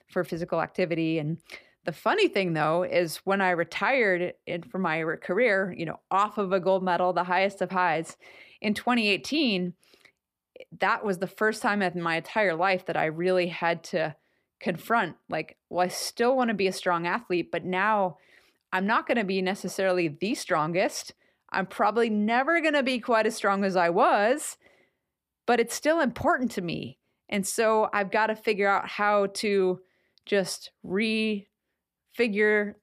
for physical activity and the funny thing, though, is when I retired in, for my career, you know, off of a gold medal, the highest of highs, in 2018, that was the first time in my entire life that I really had to confront. Like, well, I still want to be a strong athlete, but now I'm not going to be necessarily the strongest. I'm probably never going to be quite as strong as I was, but it's still important to me, and so I've got to figure out how to just re. Figure